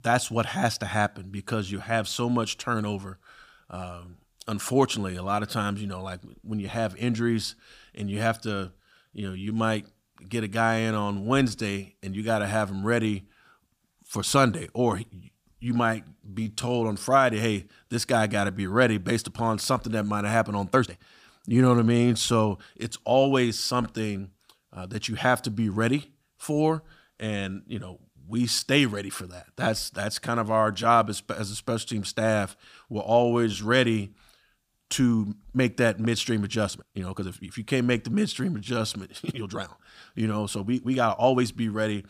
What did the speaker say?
that's what has to happen because you have so much turnover. Uh, unfortunately, a lot of times, you know, like when you have injuries and you have to, you know, you might get a guy in on Wednesday and you got to have him ready for Sunday. Or you might be told on Friday, hey, this guy got to be ready based upon something that might have happened on Thursday. You know what I mean? So it's always something. Uh, that you have to be ready for and you know we stay ready for that. That's that's kind of our job as as a special team staff. We're always ready to make that midstream adjustment, you know because if, if you can't make the midstream adjustment, you'll drown. you know so we, we gotta always be ready